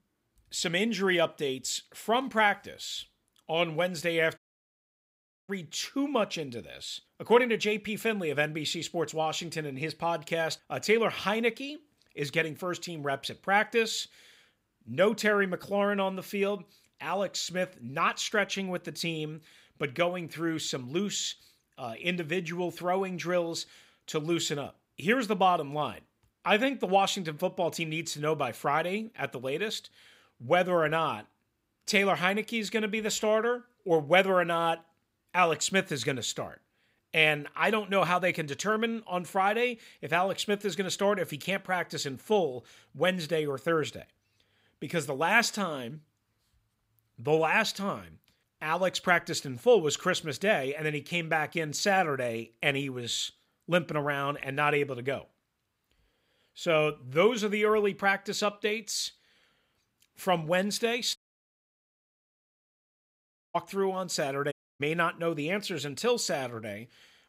some injury updates from practice on Wednesday afternoon. read too much into this. According to JP Finley of NBC Sports Washington and his podcast, uh, Taylor Heinecke is getting first team reps at practice. No Terry McLaurin on the field. Alex Smith not stretching with the team, but going through some loose uh, individual throwing drills to loosen up. Here's the bottom line I think the Washington football team needs to know by Friday at the latest whether or not Taylor Heineke is going to be the starter or whether or not Alex Smith is going to start. And I don't know how they can determine on Friday if Alex Smith is going to start if he can't practice in full Wednesday or Thursday. Because the last time, the last time Alex practiced in full was Christmas Day, and then he came back in Saturday and he was limping around and not able to go. So, those are the early practice updates from Wednesday. Still walkthrough on Saturday. may not know the answers until Saturday,